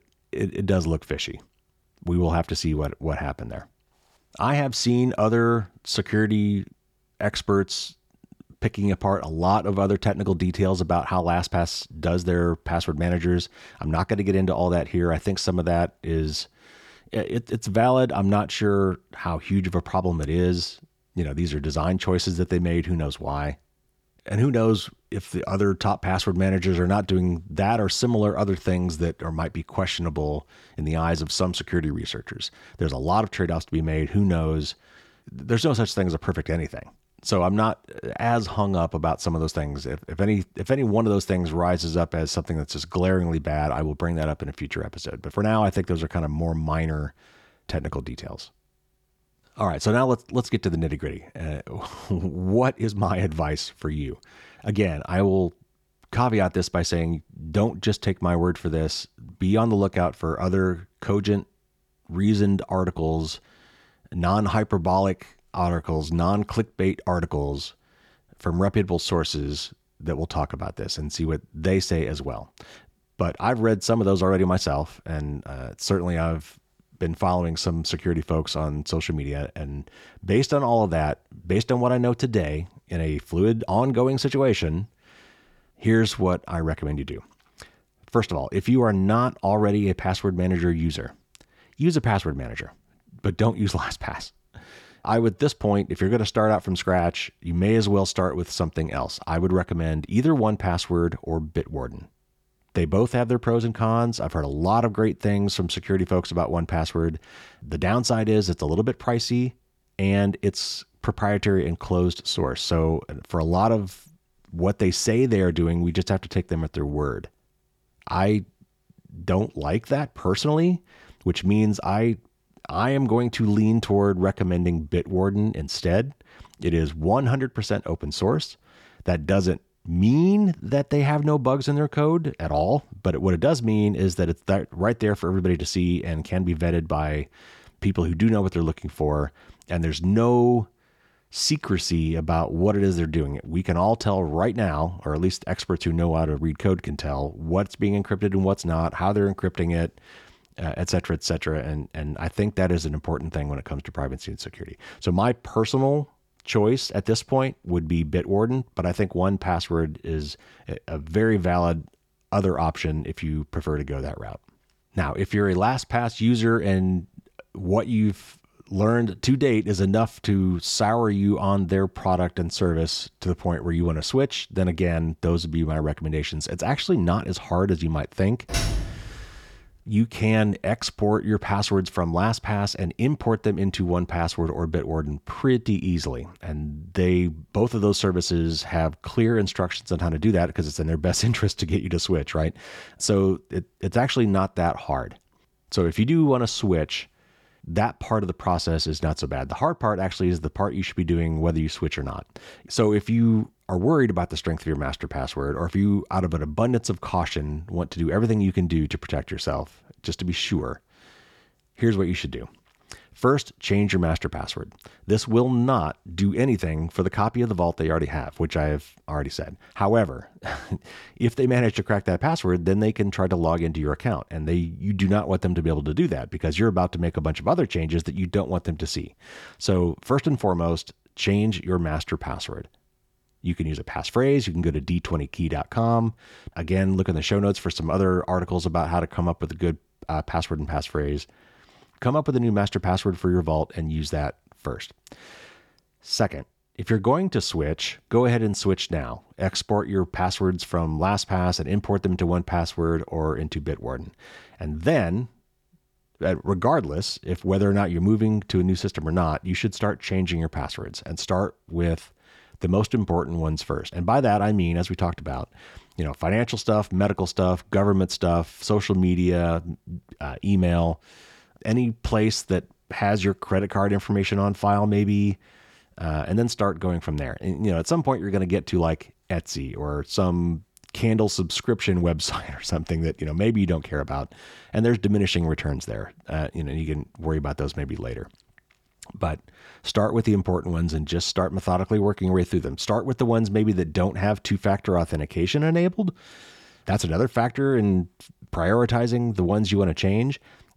it, it does look fishy. We will have to see what what happened there. I have seen other security experts picking apart a lot of other technical details about how LastPass does their password managers. I'm not going to get into all that here. I think some of that is it, it's valid. I'm not sure how huge of a problem it is. You know, these are design choices that they made. Who knows why? And who knows if the other top password managers are not doing that or similar other things that are might be questionable in the eyes of some security researchers. There's a lot of trade-offs to be made. Who knows? There's no such thing as a perfect anything. So I'm not as hung up about some of those things. If, if, any, if any one of those things rises up as something that's just glaringly bad, I will bring that up in a future episode. But for now, I think those are kind of more minor technical details. All right, so now let let's get to the nitty-gritty. Uh, what is my advice for you? Again, I will caveat this by saying, don't just take my word for this. Be on the lookout for other cogent, reasoned articles, non-hyperbolic. Articles, non clickbait articles from reputable sources that will talk about this and see what they say as well. But I've read some of those already myself, and uh, certainly I've been following some security folks on social media. And based on all of that, based on what I know today in a fluid, ongoing situation, here's what I recommend you do. First of all, if you are not already a password manager user, use a password manager, but don't use LastPass i would this point if you're going to start out from scratch you may as well start with something else i would recommend either one password or bitwarden they both have their pros and cons i've heard a lot of great things from security folks about one password the downside is it's a little bit pricey and it's proprietary and closed source so for a lot of what they say they are doing we just have to take them at their word i don't like that personally which means i I am going to lean toward recommending Bitwarden instead. It is 100% open source. That doesn't mean that they have no bugs in their code at all. But what it does mean is that it's right there for everybody to see and can be vetted by people who do know what they're looking for. And there's no secrecy about what it is they're doing. It. We can all tell right now, or at least experts who know how to read code can tell what's being encrypted and what's not, how they're encrypting it. Etc. Uh, Etc. Cetera, et cetera. And and I think that is an important thing when it comes to privacy and security. So my personal choice at this point would be Bitwarden, but I think one password is a, a very valid other option if you prefer to go that route. Now, if you're a LastPass user and what you've learned to date is enough to sour you on their product and service to the point where you want to switch, then again, those would be my recommendations. It's actually not as hard as you might think you can export your passwords from lastpass and import them into one password or bitwarden pretty easily and they both of those services have clear instructions on how to do that because it's in their best interest to get you to switch right so it, it's actually not that hard so if you do want to switch that part of the process is not so bad the hard part actually is the part you should be doing whether you switch or not so if you are worried about the strength of your master password or if you out of an abundance of caution want to do everything you can do to protect yourself just to be sure here's what you should do first change your master password this will not do anything for the copy of the vault they already have which i've already said however if they manage to crack that password then they can try to log into your account and they you do not want them to be able to do that because you're about to make a bunch of other changes that you don't want them to see so first and foremost change your master password you can use a passphrase. You can go to d20key.com. Again, look in the show notes for some other articles about how to come up with a good uh, password and passphrase. Come up with a new master password for your vault and use that first. Second, if you're going to switch, go ahead and switch now. Export your passwords from LastPass and import them to One Password or into Bitwarden. And then, regardless if whether or not you're moving to a new system or not, you should start changing your passwords and start with the most important ones first and by that i mean as we talked about you know financial stuff medical stuff government stuff social media uh, email any place that has your credit card information on file maybe uh, and then start going from there and you know at some point you're going to get to like etsy or some candle subscription website or something that you know maybe you don't care about and there's diminishing returns there uh, you know you can worry about those maybe later But start with the important ones and just start methodically working your way through them. Start with the ones maybe that don't have two factor authentication enabled. That's another factor in prioritizing the ones you want to change.